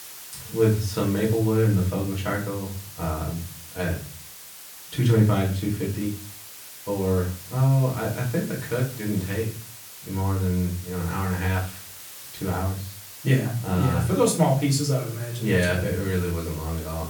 with some maple wood and the Fogo charcoal uh, at 225 to 250 for oh, I, I think the cook didn't take more than you know an hour and a half, two hours. Yeah, uh, yeah. For those small pieces, I would imagine. Yeah, it really wasn't long at all.